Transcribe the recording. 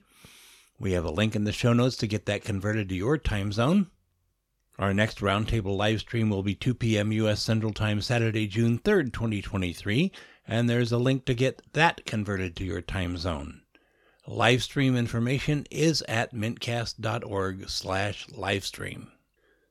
we have a link in the show notes to get that converted to your time zone our next roundtable live stream will be 2 p.m. U.S. Central Time, Saturday, June 3rd, 2023, and there's a link to get that converted to your time zone. Live stream information is at mintcast.org/slash